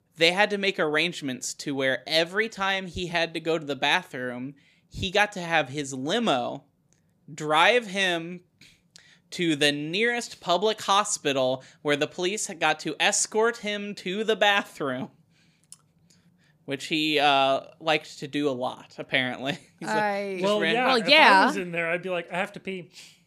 they had to make arrangements to where every time he had to go to the bathroom, he got to have his limo drive him to the nearest public hospital where the police had got to escort him to the bathroom. Which he uh, liked to do a lot, apparently. He's I... a, well, yeah, well, if yeah. I was in there, I'd be like, I have to pee.